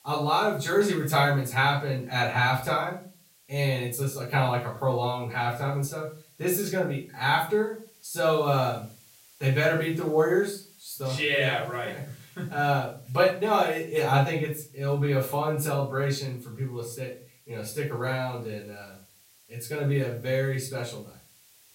a lot of jersey retirements happen at halftime and it's just like, kind of like a prolonged halftime and stuff this is gonna be after so um, they better beat the warriors yeah think. right uh, but no I, I think it's it'll be a fun celebration for people to stay you know stick around and uh, it's gonna be a very special night